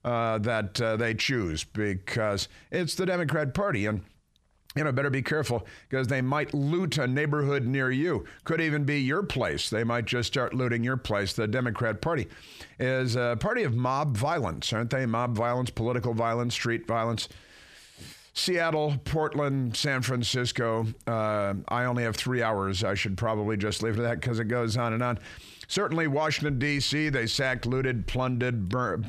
that uh, they choose, because it's the Democrat Party, and you know better. Be careful, because they might loot a neighborhood near you. Could even be your place. They might just start looting your place. The Democrat Party. Is a party of mob violence, aren't they? Mob violence, political violence, street violence. Seattle, Portland, San Francisco. Uh, I only have three hours. I should probably just leave it that because it goes on and on. Certainly Washington D.C. They sacked, looted, plundered, bur-